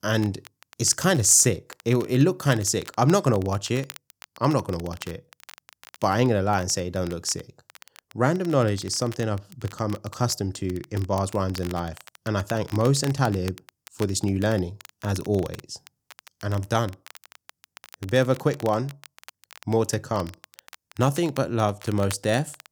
and it's kind of sick. It, it looked kind of sick. I'm not going to watch it. I'm not going to watch it. But I ain't going to lie and say it don't look sick. Random knowledge is something I've become accustomed to in bars, rhymes, and life. And I thank Most and Talib for this new learning, as always. And I'm done. A bit of a quick one. More to come. Nothing but love to Most Deaf,